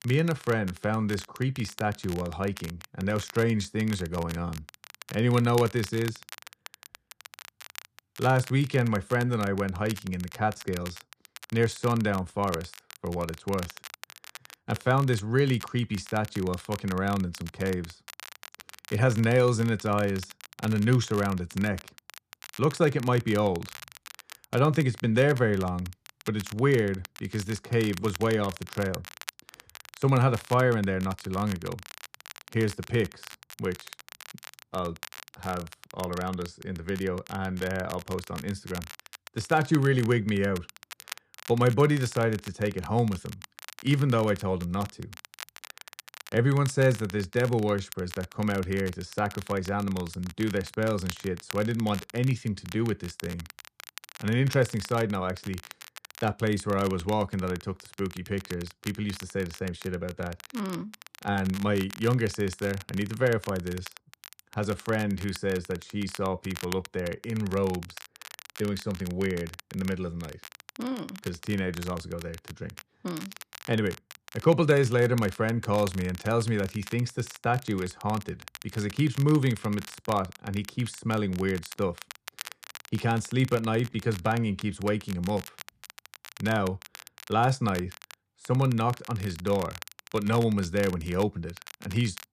me and a friend found this creepy statue while hiking, and now strange things are going on. Anyone know what this is? Last weekend, my friend and I went hiking in the Catskills near Sundown Forest, for what it's worth, and found this really creepy statue while fucking around in some caves. It has nails in its eyes and a noose around its neck. Looks like it might be old. I don't think it's been there very long, but it's weird because this cave was way off the trail. Someone had a fire in there not too long ago. Here's the pics, which I'll have all around us in the video and uh, I'll post on Instagram. The statue really wigged me out, but my buddy decided to take it home with him, even though I told him not to. Everyone says that there's devil worshippers that come out here to sacrifice animals and do their spells and shit, so I didn't want anything to do with this thing. And an interesting side note, actually that place where i was walking that i took the spooky pictures people used to say the same shit about that mm. and my younger sister i need to verify this has a friend who says that she saw people up there in robes doing something weird in the middle of the night mm. cuz teenagers also go there to drink mm. anyway a couple of days later my friend calls me and tells me that he thinks the statue is haunted because it keeps moving from its spot and he keeps smelling weird stuff he can't sleep at night because banging keeps waking him up now last night someone knocked on his door but no one was there when he opened it and he's